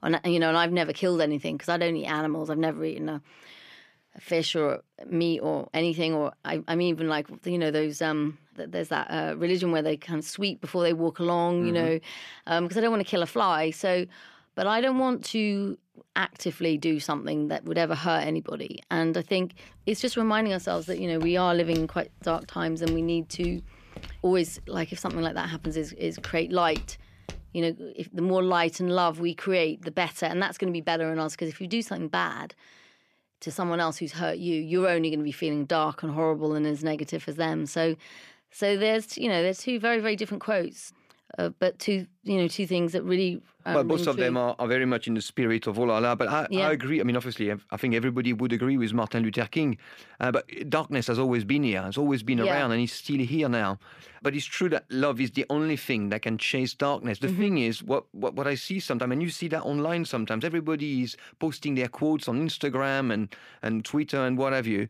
And, you know and I've never killed anything because I don't eat animals I've never eaten a, a fish or meat or anything or I mean even like you know those um, th- there's that uh, religion where they can sweep before they walk along you mm-hmm. know because um, I don't want to kill a fly so but I don't want to actively do something that would ever hurt anybody. and I think it's just reminding ourselves that you know we are living in quite dark times and we need to always like if something like that happens is is create light you know if the more light and love we create the better and that's going to be better in us because if you do something bad to someone else who's hurt you you're only going to be feeling dark and horrible and as negative as them so so there's you know there's two very very different quotes uh, but two you know two things that really um, but both really of them are, are very much in the spirit of allah. but I, yeah. I agree. i mean, obviously, i think everybody would agree with martin luther king. Uh, but darkness has always been here. it's always been yeah. around. and it's still here now. but it's true that love is the only thing that can chase darkness. the mm-hmm. thing is, what, what, what i see sometimes, and you see that online sometimes, everybody is posting their quotes on instagram and, and twitter and what have you.